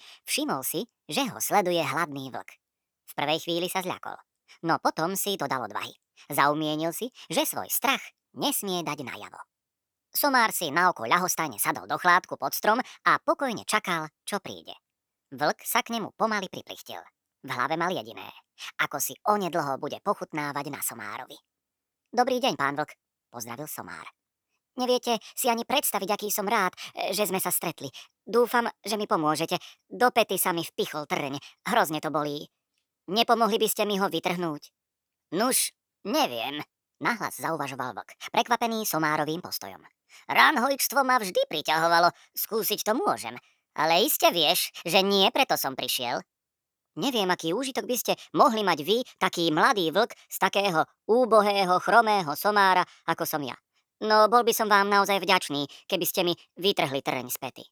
všimol si, že ho sleduje hladný vlk. V prvej chvíli sa zľakol no potom si dodal odvahy. dvahy. Zaumienil si, že svoj strach nesmie dať najavo. Somár si na oko ľahostajne sadol do chládku pod strom a pokojne čakal, čo príde. Vlk sa k nemu pomaly priplichtil. V hlave mal jediné, ako si onedlho bude pochutnávať na Somárovi. Dobrý deň, pán Vlk, pozdravil Somár. Neviete si ani predstaviť, aký som rád, že sme sa stretli. Dúfam, že mi pomôžete. Do pety sa mi vpichol trň. Hrozne to bolí. Nepomohli by ste mi ho vytrhnúť? Nuž, neviem, nahlas zauvažoval Vok, prekvapený Somárovým postojom. Ránhojčstvo ma vždy priťahovalo. Skúsiť to môžem. Ale iste vieš, že nie preto som prišiel. Neviem, aký úžitok by ste mohli mať vy, taký mladý vlk z takého úbohého, chromého somára, ako som ja. No bol by som vám naozaj vďačný, keby ste mi vytrhli trň späty.